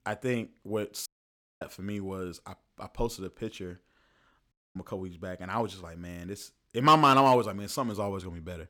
I think what solidified that for me was I, I posted a picture um a couple weeks back and I was just like, Man, this in my mind I'm always like, Man, something's always gonna be better.